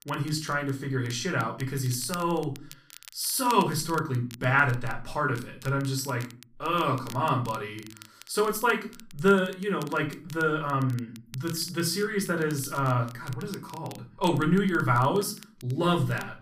when he's trying to figure his shit out because he's so, so historically bad at that part of it that I'm just like, Oh, come on, buddy. So it's like the, you know, like the um the the series that is uh god, what is it called? Oh, Renew Your Vows. Love that.